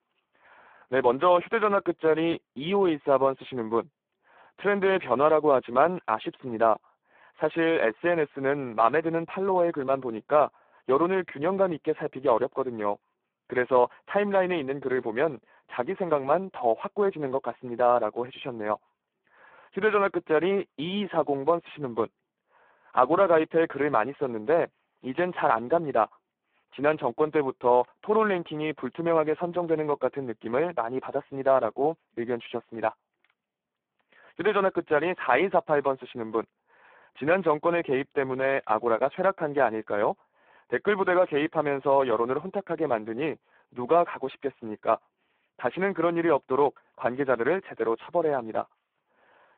네, 먼저 휴대 전화 끝자리 2 5 e 4번 쓰시는 분. 트렌드의 변화라고 하지만 아쉽습니다. 사실 SNS는 마음에 드는 팔로워의 글만 보니까 여론을 균형감 있게 살피기 어렵거든요. 그래서 타임라인에 있는 글을 보면 자기 생각만 더 확고해지는 것 같습니다라고 해 주셨네요. 휴대전화 끝자리 2240번 쓰시는 분. 아고라 가입해 글을 많이 썼는데 이젠 잘안 갑니다. 지난 정권 때부터 토론 랭킹이 불투명하게 선정되는 것 같은 느낌을 많이 받았습니다. 라고 의견 주셨습니다. 휴대전화 끝자리 4248번 쓰시는 분. 지난 정권의 개입 때문에 아고라가 쇠락한 게 아닐까요? 댓글 부대가 개입하면서 여론을 혼탁하게 만드니 누가 가고 싶겠습니까. 다시는 그런 일이 없도록 관계자들을 제대로 처벌해야 합니다.